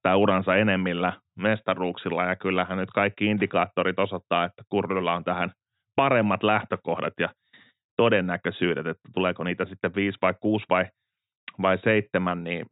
uransa enemmillä mestaruuksilla ja kyllähän nyt kaikki indikaattorit osoittaa, että Kurryllä on tähän paremmat lähtökohdat ja todennäköisyydet, että tuleeko niitä sitten viisi vai kuusi vai, vai seitsemän, niin,